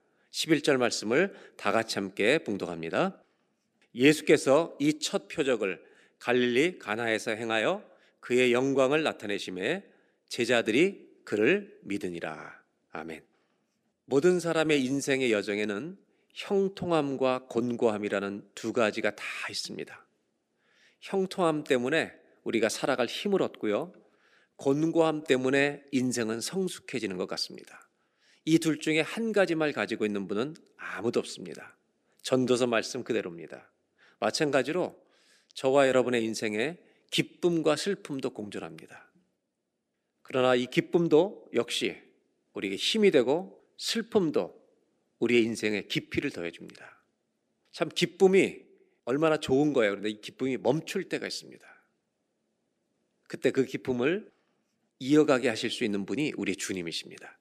11절 말씀을 다같이 함께 봉독합니다. 예수께서 이첫 표적을 갈릴리 가나에서 행하여 그의 영광을 나타내심에 제자들이 그를 믿으니라. 아멘 모든 사람의 인생의 여정에는 형통함과 곤고함이라는 두 가지가 다 있습니다. 형통함 때문에 우리가 살아갈 힘을 얻고요. 곤고함 때문에 인생은 성숙해지는 것 같습니다. 이둘 중에 한 가지 말 가지고 있는 분은 아무도 없습니다. 전도서 말씀 그대로입니다. 마찬가지로 저와 여러분의 인생에 기쁨과 슬픔도 공존합니다. 그러나 이 기쁨도 역시 우리에게 힘이 되고 슬픔도 우리의 인생에 깊이를 더해 줍니다. 참 기쁨이 얼마나 좋은 거예요. 그런데 이 기쁨이 멈출 때가 있습니다. 그때 그 기쁨을 이어가게 하실 수 있는 분이 우리 주님이십니다.